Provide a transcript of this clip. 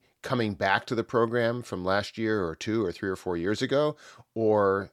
coming back to the program from last year or two or 3 or 4 years ago or